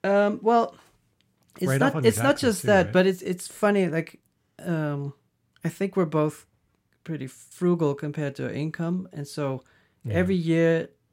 well, it's right not on it's not just too, that, right? but it's it's funny like um I think we're both pretty frugal compared to our income and so yeah. every year